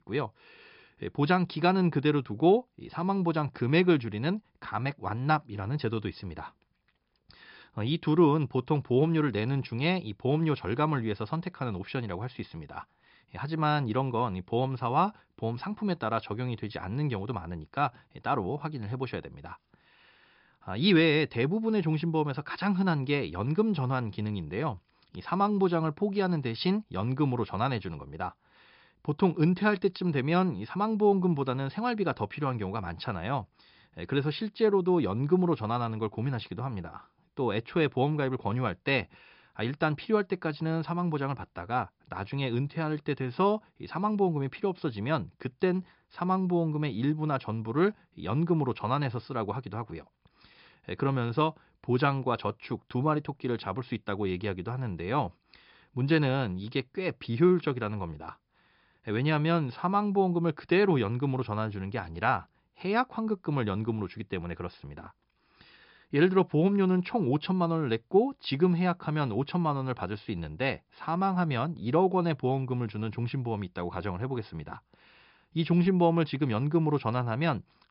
보장기간은 그대로 두고, 사망보장 금액을 줄이는 감액완납이라는 제도도 있습니다. 이 둘은 보통 보험료를 내는 중에 이 보험료 절감을 위해서 선택하는 옵션이라고 할수 있습니다. 하지만 이런 건 보험사와 보험 상품에 따라 적용이 되지 않는 경우도 많으니까 따로 확인을 해보셔야 됩니다. 이외에 대부분의 종신보험에서 가장 흔한 게 연금 전환 기능인데요. 사망 보장을 포기하는 대신 연금으로 전환해 주는 겁니다. 보통 은퇴할 때쯤 되면 사망 보험금보다는 생활비가 더 필요한 경우가 많잖아요. 그래서 실제로도 연금으로 전환하는 걸 고민하시기도 합니다. 또 애초에 보험 가입을 권유할 때 일단 필요할 때까지는 사망 보장을 받다가 나중에 은퇴할 때 돼서 사망 보험금이 필요 없어지면 그땐 사망 보험금의 일부나 전부를 연금으로 전환해서 쓰라고 하기도 하고요 그러면서 보장과 저축 두 마리 토끼를 잡을 수 있다고 얘기하기도 하는데요 문제는 이게 꽤 비효율적이라는 겁니다 왜냐하면 사망 보험금을 그대로 연금으로 전환해 주는 게 아니라 해약 환급금을 연금으로 주기 때문에 그렇습니다. 예를 들어, 보험료는 총 5천만 원을 냈고, 지금 해약하면 5천만 원을 받을 수 있는데, 사망하면 1억 원의 보험금을 주는 종신보험이 있다고 가정을 해보겠습니다. 이 종신보험을 지금 연금으로 전환하면,